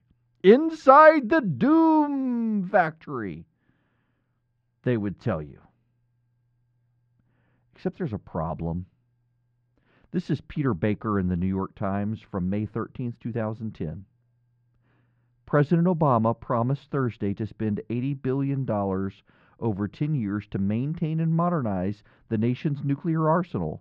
Inside the doom factory. They would tell you. Except there's a problem. This is Peter Baker in the New York Times from May 13th, 2010. President Obama promised Thursday to spend $80 billion over 10 years to maintain and modernize the nation's nuclear arsenal,